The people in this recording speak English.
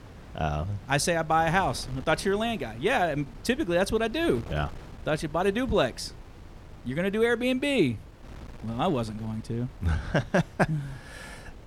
Uh-oh. I say I buy a house. I thought you're a land guy. Yeah, typically that's what I do. Yeah. Thought you bought a duplex. You're gonna do Airbnb. Well, I wasn't going to.